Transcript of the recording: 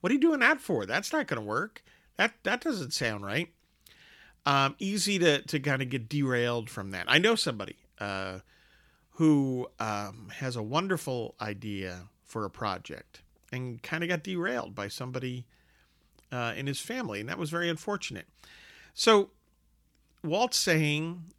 what are you doing that for that's not going to work that that doesn't sound right um, easy to to kind of get derailed from that i know somebody uh, who um, has a wonderful idea for a project and kind of got derailed by somebody uh, in his family and that was very unfortunate so Walt's saying